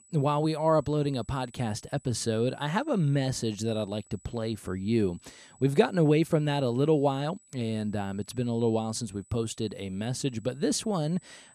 while we are uploading a podcast episode, I have a message that I'd like to play for you. We've gotten away from that a little while, and um, it's been a little while since we've posted a message, but this one